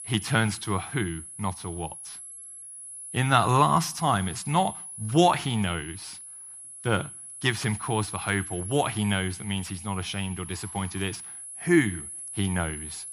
he turns to a who, not a what. In that last time, it's not what he knows that gives him cause for hope or what he knows that means he's not ashamed or disappointed. It's who he knows